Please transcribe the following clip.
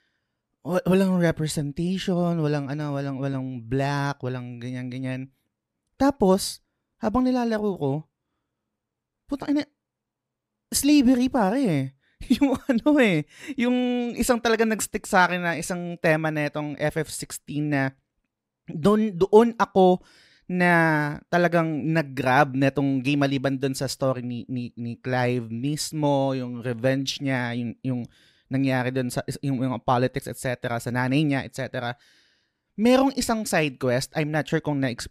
walang representation, walang ano, walang walang black, walang ganyan ganyan. Tapos habang nilalaro ko, putang ina, slavery pare. Eh. yung ano eh, yung isang talaga nagstick sa akin na isang tema na nitong FF16 na doon doon ako na talagang naggrab grab na itong game maliban sa story ni, ni, ni Clive mismo, yung revenge niya, yung, yung nangyari doon sa yung, yung politics, etc. sa nanay niya, etc. Merong isang side quest. I'm not sure kung na